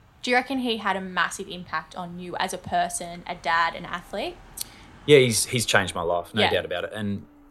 Do you reckon he had a massive impact on you as a person, a dad, an athlete? Yeah, he's he's changed my life, no yeah. doubt about it, and.